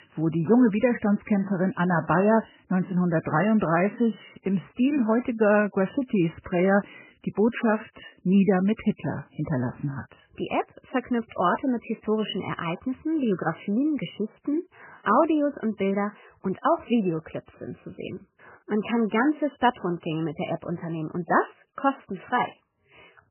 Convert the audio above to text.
wo die junge Widerstandskämpferin Anna Bayer 1933 im Stil heutiger Graffiti-Sprayer die Botschaft Nieder mit Hitler hinterlassen hat. Die App verknüpft Orte mit historischen Ereignissen, Biografien, Geschichten, Audios und Bilder und auch Videoclips sind zu sehen. Man kann ganze Stadtrundgänge mit der App unternehmen und das kostenfrei.